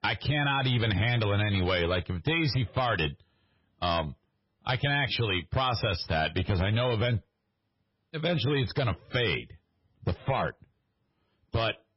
I cannot even handle in any way. Like if Daisy farted, um, I can actually process that because I know event- eventually it's going to fade, the fart. But